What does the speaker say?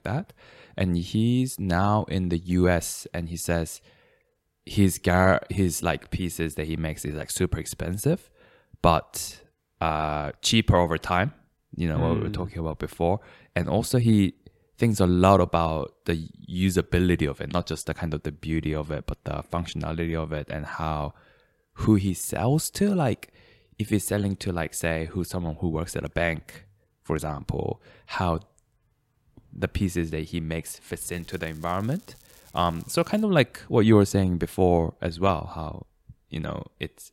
that and he's now in the u.s and he says his gar his like pieces that he makes is like super expensive but uh, cheaper over time, you know, mm. what we were talking about before. And also he thinks a lot about the usability of it, not just the kind of the beauty of it, but the functionality of it and how who he sells to, like if he's selling to like, say who, someone who works at a bank, for example, how the pieces that he makes fits into the environment. Um, so kind of like what you were saying before as well, how, you know, it